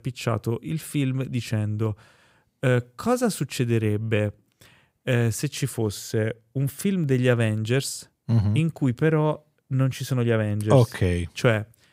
il film dicendo: Cosa succederebbe se ci fosse un film degli Avengers in cui però non ci sono gli Avengers? Cioè